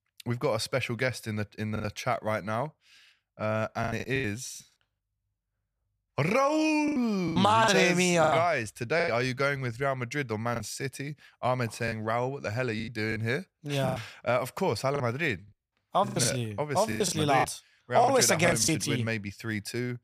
We've got a special guest in the in the chat right now, uh, and it is Raúl. Madre mía, guys! Today, are you going with Real Madrid or Man City? Ahmed saying Raúl, what the hell are you doing here? Yeah, uh, of course, Real Madrid. Obviously, obviously, obviously lads. Always at against home City. Win maybe three-two.